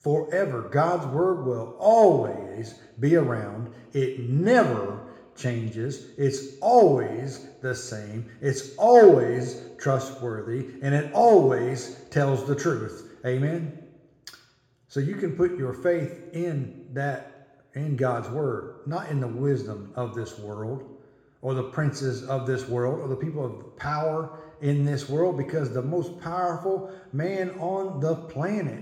Forever. God's word will always be around. It never changes. It's always the same. It's always trustworthy and it always tells the truth. Amen. So you can put your faith in that in god's word not in the wisdom of this world or the princes of this world or the people of power in this world because the most powerful man on the